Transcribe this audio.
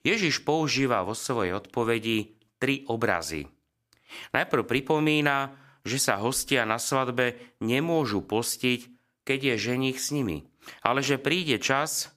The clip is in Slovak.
Ježiš používa vo svojej odpovedi tri obrazy. Najprv pripomína, že sa hostia na svadbe nemôžu postiť, keď je ženich s nimi, ale že príde čas,